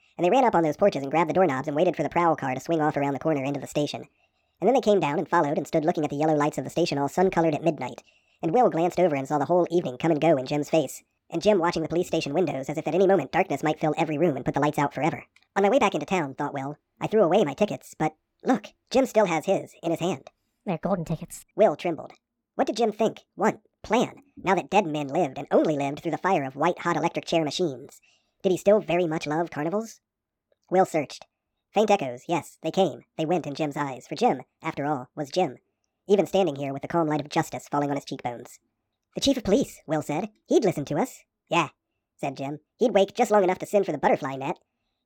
and they ran up on those porches and grabbed the doorknobs and waited for the prowl car to swing off around the corner into the station and then they came down and followed and stood looking at the yellow lights of the station all sun-colored at midnight and will glanced over and saw the whole evening come and go in jim's face and jim watching the police station windows as if at any moment darkness might fill every room and put the lights out forever on my way back into town thought will i threw away my tickets but look Jim still has his, in his hand. They're golden tickets. Will trembled. What did Jim think, want, plan, now that dead men lived and only lived through the fire of white hot electric chair machines? Did he still very much love carnivals? Will searched. Faint echoes, yes, they came, they went in Jim's eyes, for Jim, after all, was Jim. Even standing here with the calm light of justice falling on his cheekbones, the Chief of police will said, he'd listen to us, yeah, said Jim. He'd wake just long enough to send for the butterfly net.